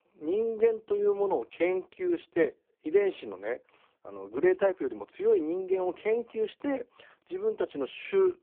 人間というものを研究して、遺伝子のね、あの、グレータイプよりも強い人間を研究して、自分たちの種